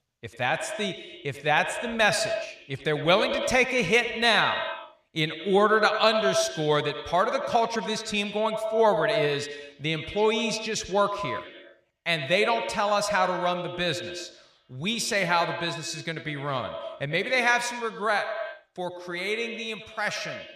if that's the if that's the message, if they're willing to take a hit now in order to underscore that part of the culture of this team going forward is the employees just work here and they don't tell us how to run the business. We say how the business is going to be run. And maybe they have some regret for creating the impression